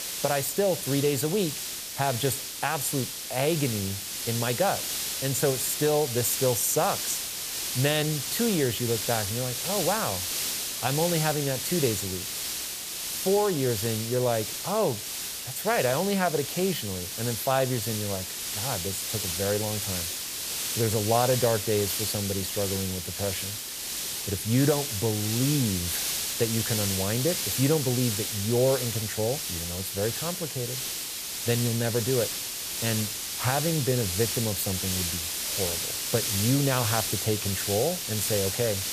but I still three days a week have just absolute agony in my gut. And so it's still, this still sucks. And then two years you look back and you're like, oh, wow, I'm only having that two days a week. 4 years in you're like, "Oh, that's right. I only have it occasionally." And then 5 years in you're like, "God, this took a very long time." But there's a lot of dark days for somebody struggling with depression. But if you don't believe that you can unwind it, if you don't believe that you're in control, even though it's very complicated, then you'll never do it. And having been a victim of something would be horrible, but you now have to take control and say, "Okay,